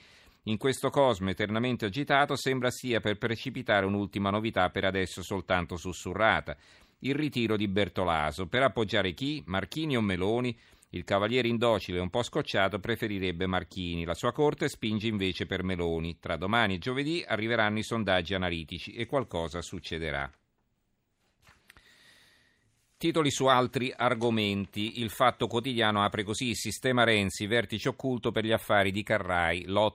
In questo cosmo eternamente agitato sembra sia per precipitare un'ultima novità per adesso soltanto sussurrata il ritiro di Bertolaso. Per appoggiare chi? Marchini o Meloni? Il cavaliere indocile e un po scocciato preferirebbe Marchini. La sua corte spinge invece per Meloni. Tra domani e giovedì arriveranno i sondaggi analitici e qualcosa succederà. Titoli su altri argomenti. Il fatto quotidiano apre così: il Sistema Renzi, vertice occulto per gli affari di Carrai,